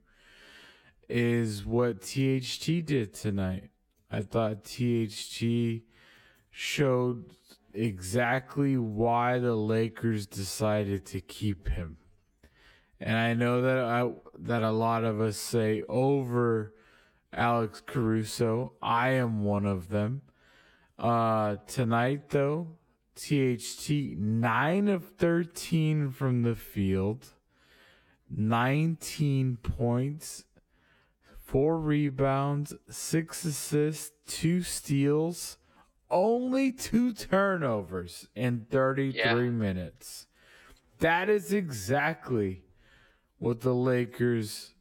is what THT did tonight. I thought THT. Showed exactly why the Lakers decided to keep him, and I know that I, that a lot of us say over Alex Caruso. I am one of them uh, tonight, though. Tht nine of thirteen from the field, nineteen points, four rebounds, six assists, two steals, only two turnovers in thirty-three yeah. minutes. That is exactly what the Lakers